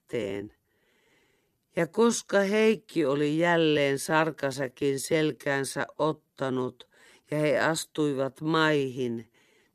Ja koska Heikki oli jälleen sarkasakin selkänsä ottanut ja he astuivat maihin,